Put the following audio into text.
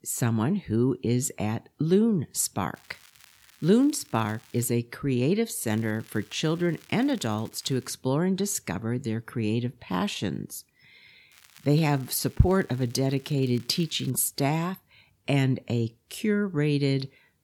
someone who is at loon spark loonspark is a creative center for children and adults to explore and discover their creative passions. they have support of a dedicated teaching staff and a curated